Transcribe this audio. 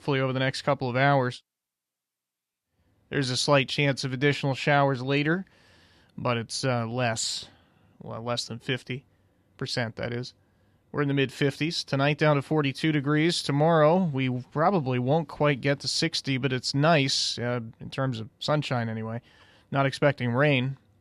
over the next couple of hours there's a slight chance of additional showers later, but it's uh, less, well, less than 50%. That is, we're in the mid 50s tonight, down to 42 degrees. Tomorrow we probably won't quite get to 60, but it's nice uh, in terms of sunshine anyway. Not expecting rain.